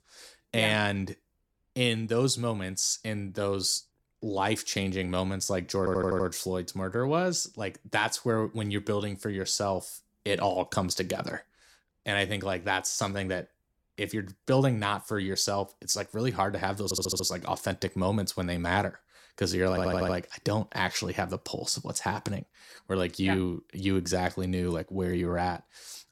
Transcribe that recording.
And in those moments, in those life changing moments, like George Floyd's murder was, like that's where when you're building for yourself it all comes together and i think like that's something that if you're building not for yourself it's like really hard to have those like authentic moments when they matter because you're like i don't actually have the pulse of what's happening where like you yeah. you exactly knew like where you were at